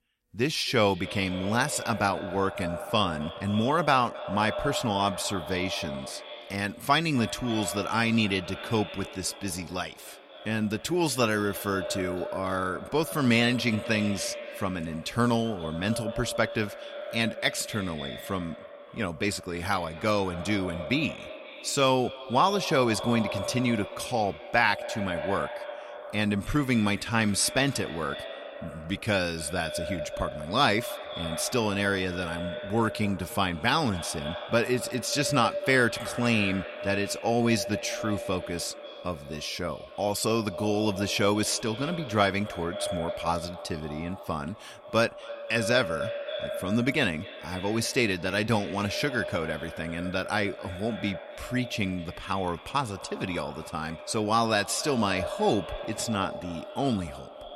this show became less about work and fun and more about my personal observations and finding the tools that I needed to cope with this busy life and the tools that i refer to are both for managing things from an internal or mental perspective and externally from you know basically how i go and do and be so while the show is going to continue to call back to my work and improving my time spent at work because that's a huge part of my life and still an area that i'm working to find balance in but it's it's just not fair to claim that it's always the true focus of this show. Also, the goal of the show is still going to be driving towards more positivity and fun. But as ever, like from the beginning, I've always stated that I don't want to sugarcoat everything and that I won't be preaching the power of positivity all the time. So while that's still my hope, it's not the only hope.